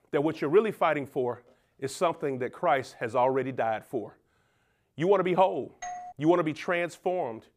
that what you're really fighting for is something that christ has already died for you want to be whole you want to be transformed